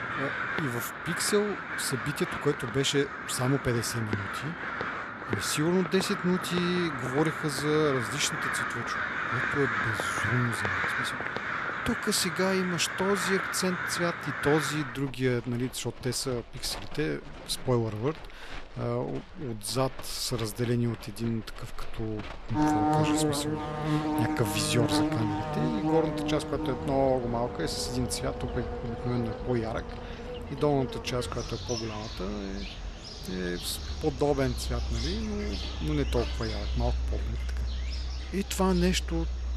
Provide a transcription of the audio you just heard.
и в пиксел събитието, което беше само 50 минути, е сигурно 10 минути говориха за различните цветове човек, което е безумно за мен. Смисъл, тук сега имаш този акцент цвят и този другия, нали, защото те са пикселите, спойлер върт, отзад са разделени от един такъв като какво да кажа, смисъл, някакъв визиор за камерите и горната част, която е много малка, е с един цвят, обик, обикновено е по-ярък и долната част, която е по-голямата, е, е с подобен цвят, нали? но, но не толкова ярък, малко по-блед. И, така. и това нещо,